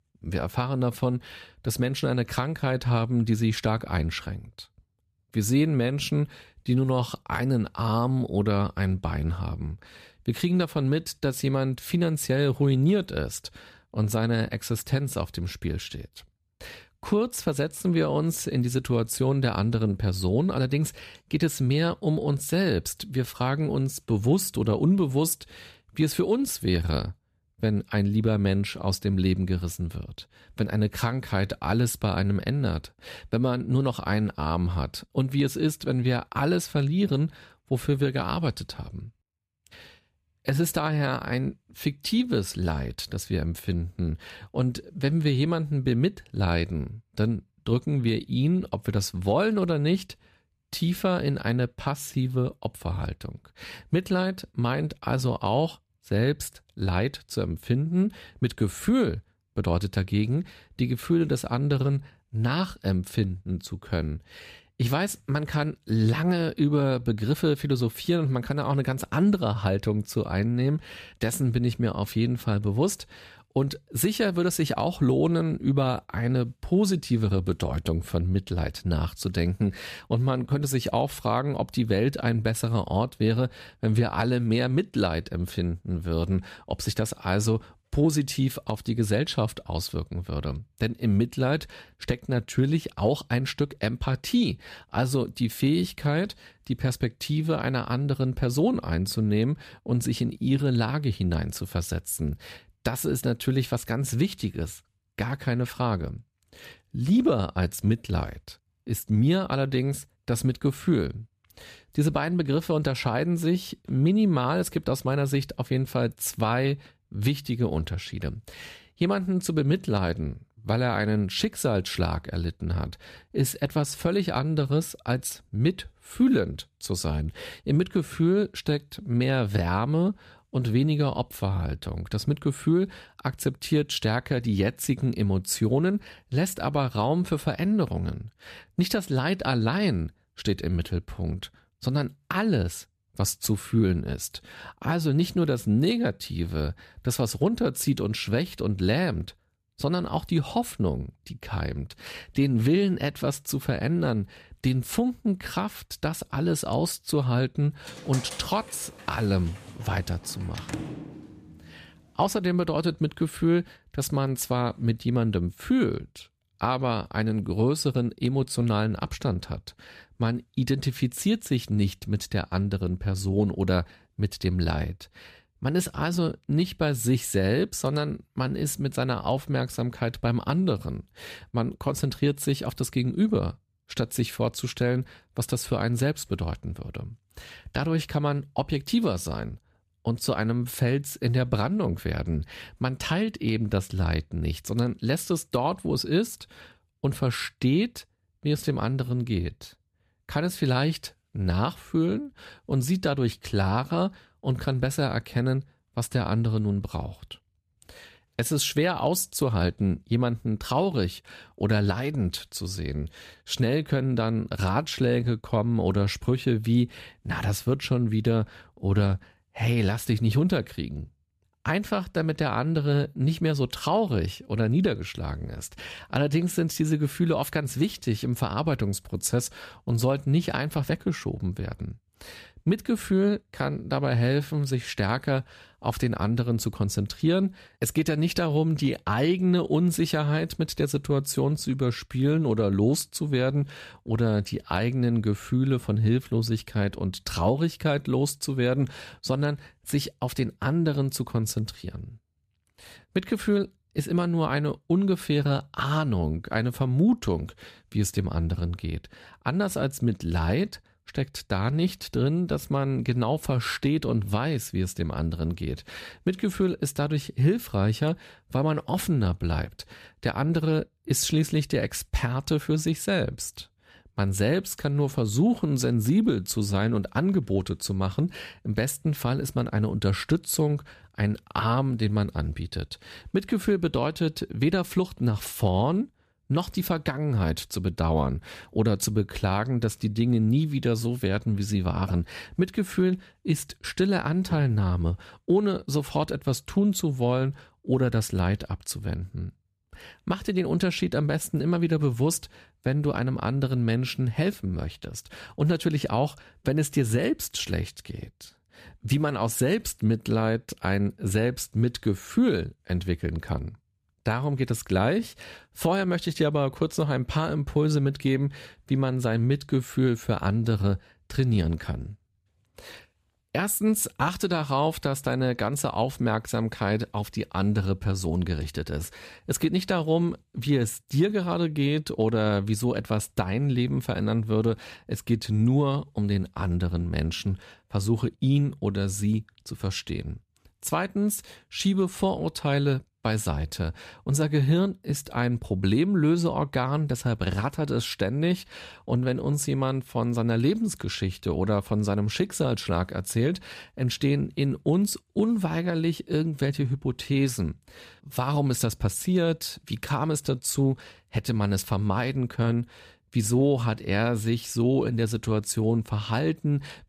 Wir erfahren davon, dass Menschen eine Krankheit haben, die sie stark einschränkt. Wir sehen Menschen, die nur noch einen Arm oder ein Bein haben. Wir kriegen davon mit, dass jemand finanziell ruiniert ist, und seine Existenz auf dem Spiel steht. Kurz versetzen wir uns in die Situation der anderen Person, allerdings geht es mehr um uns selbst. Wir fragen uns bewusst oder unbewusst, wie es für uns wäre, wenn ein lieber Mensch aus dem Leben gerissen wird, wenn eine Krankheit alles bei einem ändert, wenn man nur noch einen Arm hat und wie es ist, wenn wir alles verlieren, wofür wir gearbeitet haben. Es ist daher ein fiktives Leid, das wir empfinden. Und wenn wir jemanden bemitleiden, dann drücken wir ihn, ob wir das wollen oder nicht, tiefer in eine passive Opferhaltung. Mitleid meint also auch, selbst Leid zu empfinden. Mit Gefühl bedeutet dagegen, die Gefühle des anderen nachempfinden zu können. Ich weiß, man kann lange über Begriffe philosophieren und man kann da auch eine ganz andere Haltung zu einnehmen, dessen bin ich mir auf jeden Fall bewusst und sicher würde es sich auch lohnen über eine positivere Bedeutung von Mitleid nachzudenken und man könnte sich auch fragen, ob die Welt ein besserer Ort wäre, wenn wir alle mehr Mitleid empfinden würden, ob sich das also positiv auf die Gesellschaft auswirken würde, denn im Mitleid steckt natürlich auch ein Stück Empathie, also die Fähigkeit, die Perspektive einer anderen Person einzunehmen und sich in ihre Lage hineinzuversetzen. Das ist natürlich was ganz Wichtiges, gar keine Frage. Lieber als Mitleid ist mir allerdings das Mitgefühl. Diese beiden Begriffe unterscheiden sich minimal, es gibt aus meiner Sicht auf jeden Fall zwei wichtige Unterschiede. Jemanden zu bemitleiden, weil er einen Schicksalsschlag erlitten hat, ist etwas völlig anderes als mitfühlend zu sein. Im Mitgefühl steckt mehr Wärme und weniger Opferhaltung. Das Mitgefühl akzeptiert stärker die jetzigen Emotionen, lässt aber Raum für Veränderungen. Nicht das Leid allein steht im Mittelpunkt, sondern alles, was zu fühlen ist. Also nicht nur das Negative, das was runterzieht und schwächt und lähmt, sondern auch die Hoffnung, die keimt, den Willen etwas zu verändern, den Funken Kraft, das alles auszuhalten und trotz allem weiterzumachen. Außerdem bedeutet Mitgefühl, dass man zwar mit jemandem fühlt, aber einen größeren emotionalen Abstand hat. Man identifiziert sich nicht mit der anderen Person oder mit dem Leid. Man ist also nicht bei sich selbst, sondern man ist mit seiner Aufmerksamkeit beim anderen. Man konzentriert sich auf das Gegenüber, statt sich vorzustellen, was das für einen selbst bedeuten würde. Dadurch kann man objektiver sein. Und zu einem Fels in der Brandung werden. Man teilt eben das Leiden nicht, sondern lässt es dort, wo es ist und versteht, wie es dem anderen geht. Kann es vielleicht nachfühlen und sieht dadurch klarer und kann besser erkennen, was der andere nun braucht. Es ist schwer auszuhalten, jemanden traurig oder leidend zu sehen. Schnell können dann Ratschläge kommen oder Sprüche wie, na, das wird schon wieder oder Hey, lass dich nicht runterkriegen. Einfach damit der andere nicht mehr so traurig oder niedergeschlagen ist. Allerdings sind diese Gefühle oft ganz wichtig im Verarbeitungsprozess und sollten nicht einfach weggeschoben werden. Mitgefühl kann dabei helfen, sich stärker auf den anderen zu konzentrieren. Es geht ja nicht darum, die eigene Unsicherheit mit der Situation zu überspielen oder loszuwerden oder die eigenen Gefühle von Hilflosigkeit und Traurigkeit loszuwerden, sondern sich auf den anderen zu konzentrieren. Mitgefühl ist immer nur eine ungefähre Ahnung, eine Vermutung, wie es dem anderen geht, anders als mit Leid steckt da nicht drin, dass man genau versteht und weiß, wie es dem anderen geht. Mitgefühl ist dadurch hilfreicher, weil man offener bleibt. Der andere ist schließlich der Experte für sich selbst. Man selbst kann nur versuchen, sensibel zu sein und Angebote zu machen. Im besten Fall ist man eine Unterstützung, ein Arm, den man anbietet. Mitgefühl bedeutet weder Flucht nach vorn, noch die Vergangenheit zu bedauern oder zu beklagen, dass die Dinge nie wieder so werden, wie sie waren. Mitgefühl ist stille Anteilnahme, ohne sofort etwas tun zu wollen oder das Leid abzuwenden. Mach dir den Unterschied am besten immer wieder bewusst, wenn du einem anderen Menschen helfen möchtest. Und natürlich auch, wenn es dir selbst schlecht geht. Wie man aus Selbstmitleid ein Selbstmitgefühl entwickeln kann. Darum geht es gleich. Vorher möchte ich dir aber kurz noch ein paar Impulse mitgeben, wie man sein Mitgefühl für andere trainieren kann. Erstens, achte darauf, dass deine ganze Aufmerksamkeit auf die andere Person gerichtet ist. Es geht nicht darum, wie es dir gerade geht oder wieso etwas dein Leben verändern würde. Es geht nur um den anderen Menschen. Versuche ihn oder sie zu verstehen. Zweitens, schiebe Vorurteile Beiseite. Unser Gehirn ist ein Problemlöseorgan, deshalb rattert es ständig. Und wenn uns jemand von seiner Lebensgeschichte oder von seinem Schicksalsschlag erzählt, entstehen in uns unweigerlich irgendwelche Hypothesen. Warum ist das passiert? Wie kam es dazu? Hätte man es vermeiden können? Wieso hat er sich so in der Situation verhalten?